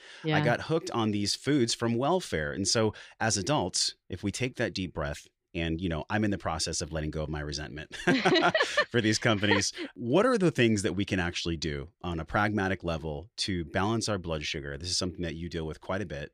I got hooked on these foods from welfare. And so as adults, if we take that deep breath, and you know, I'm in the process of letting go of my resentment for these companies. What are the things that we can actually do on a pragmatic level to balance our blood sugar? This is something that you deal with quite a bit